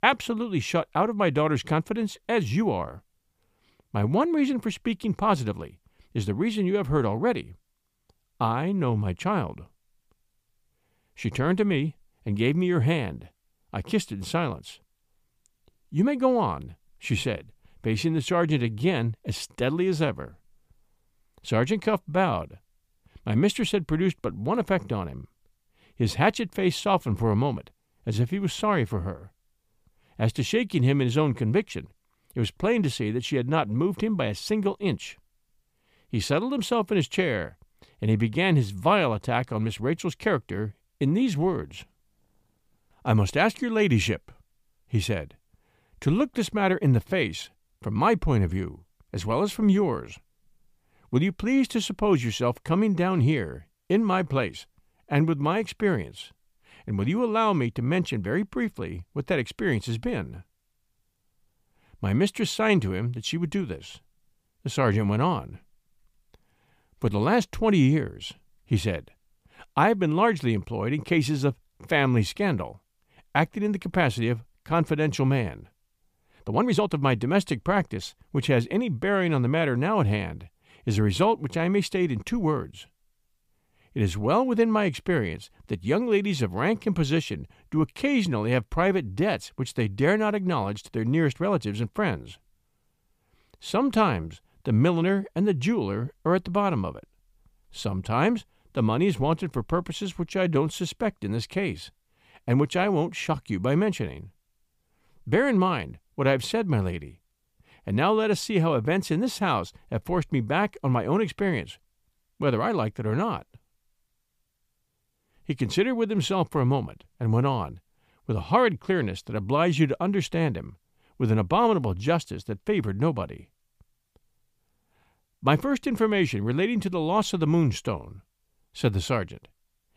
absolutely shut out of my daughter's confidence as you are. My one reason for speaking positively is the reason you have heard already. I know my child. She turned to me and gave me her hand. I kissed it in silence. You may go on, she said, facing the sergeant again as steadily as ever. Sergeant Cuff bowed. My mistress had produced but one effect on him. His hatchet face softened for a moment, as if he was sorry for her. As to shaking him in his own conviction, it was plain to see that she had not moved him by a single inch. He settled himself in his chair, and he began his vile attack on Miss Rachel's character in these words: "I must ask your ladyship," he said, "to look this matter in the face from my point of view as well as from yours. Will you please to suppose yourself coming down here, in my place, and with my experience, and will you allow me to mention very briefly what that experience has been? My mistress signed to him that she would do this. The sergeant went on. For the last twenty years, he said, I have been largely employed in cases of family scandal, acting in the capacity of confidential man. The one result of my domestic practice which has any bearing on the matter now at hand. Is a result which I may state in two words. It is well within my experience that young ladies of rank and position do occasionally have private debts which they dare not acknowledge to their nearest relatives and friends. Sometimes the milliner and the jeweler are at the bottom of it. Sometimes the money is wanted for purposes which I don't suspect in this case, and which I won't shock you by mentioning. Bear in mind what I have said, my lady. And now let us see how events in this house have forced me back on my own experience, whether I liked it or not. He considered with himself for a moment and went on, with a horrid clearness that obliged you to understand him, with an abominable justice that favored nobody. My first information relating to the loss of the Moonstone, said the sergeant,